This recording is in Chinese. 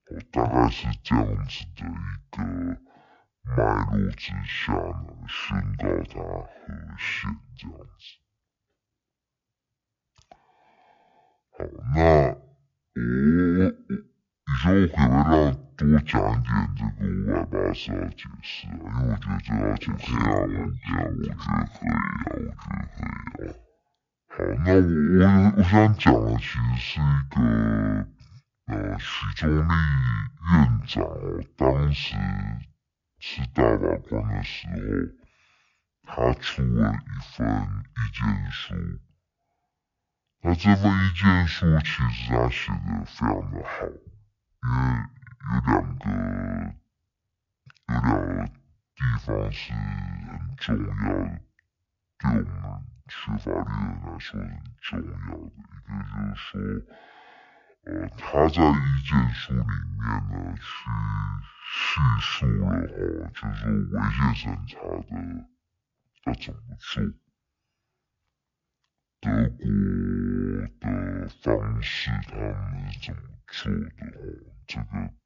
好，大概是这样子的一个脉络之下呢，宣告它和宪，这样子。好，那我我我，宇我,我可不可以让多讲一点这个五百八十解释啊？因为我觉得这条解释可以啊，我觉得可以啊，我觉得可以啊。哦、好，那我我我想讲的其实是一个，呃，许宗立院长哦，当时是大法官的时候，他出了一份意见书。那这份意见书其实他写的非常的好，因为有两个有两个地方是很重要的，对我们学法律人来说很重要的。一个就是说，呃，他在意见书里面呢去叙述了哈、哦，就是说违宪审查的要怎么做，德国的方式他们是怎么做的哈、哦。这个